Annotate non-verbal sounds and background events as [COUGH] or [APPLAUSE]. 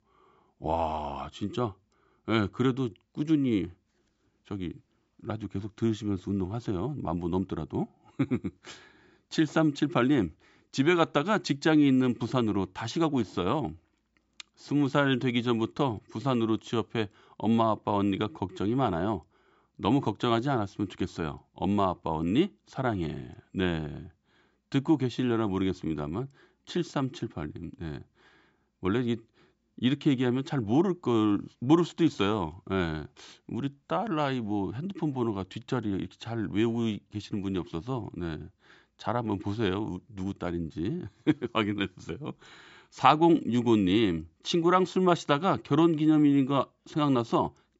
와, 진짜. 네, 그래도 꾸준히 저기 라디오 계속 들으시면서 운동하세요. 만보 넘더라도 [LAUGHS] 7378님 집에 갔다가 직장이 있는 부산으로 다시 가고 있어요. 20살 되기 전부터 부산으로 취업해 엄마 아빠 언니가 걱정이 많아요. 너무 걱정하지 않았으면 좋겠어요. 엄마 아빠 언니 사랑해. 네. 듣고 계실려나 모르겠습니다만 7378님 네. 원래 이 이렇게 얘기하면 잘 모를 걸 모를 수도 있어요. 네. 우리 딸 나이 뭐 핸드폰 번호가 뒷자리에 이렇게 잘 외우고 계시는 분이 없어서 네잘 한번 보세요. 누구 딸인지 [LAUGHS] 확인해 주세요. 4065님 친구랑 술 마시다가 결혼기념일인가 생각나서